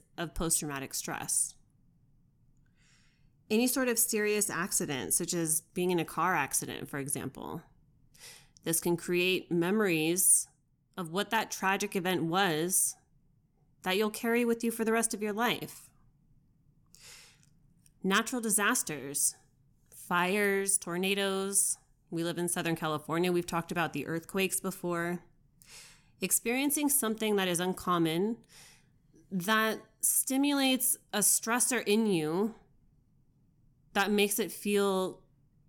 of post traumatic stress. Any sort of serious accident, such as being in a car accident, for example, this can create memories of what that tragic event was that you'll carry with you for the rest of your life. Natural disasters, fires, tornadoes. We live in Southern California. We've talked about the earthquakes before. Experiencing something that is uncommon that stimulates a stressor in you that makes it feel